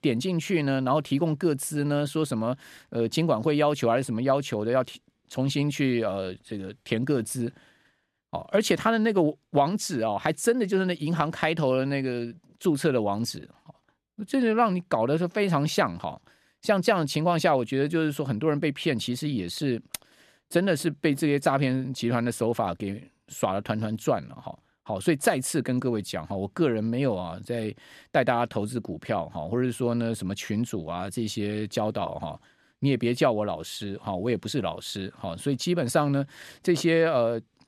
点进去呢？然后提供个资呢？说什么呃监管会要求还是什么要求的？要提重新去呃这个填个资哦，而且他的那个网址哦，还真的就是那银行开头的那个注册的网址这就让你搞得是非常像哈、哦。像这样的情况下，我觉得就是说很多人被骗，其实也是。”真的是被这些诈骗集团的手法给耍的团团转了哈，好，所以再次跟各位讲哈，我个人没有啊，在带大家投资股票哈，或者说呢什么群主啊这些教导哈，你也别叫我老师哈，我也不是老师哈，所以基本上呢，这些呃